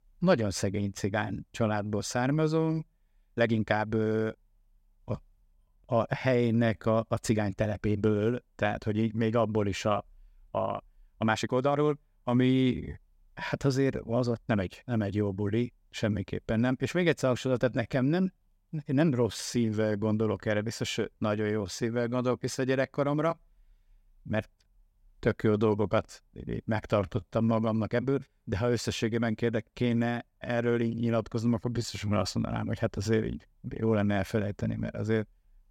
nagyon szegény cigány családból származom, leginkább ö, a, a helynek a, a cigány telepéből, tehát hogy így még abból is a, a, a másik oldalról, ami hát azért az ott nem egy, nem egy jó buri, semmiképpen nem. És még egyszer, hogy tehát nekem nem, én nem rossz szívvel gondolok erre, biztos nagyon jó szívvel gondolok vissza gyerekkoromra, mert tök dolgokat én így megtartottam magamnak ebből, de ha összességében kérdek, kéne erről így nyilatkoznom, akkor biztos azt mondanám, hogy hát azért így jó lenne elfelejteni, mert azért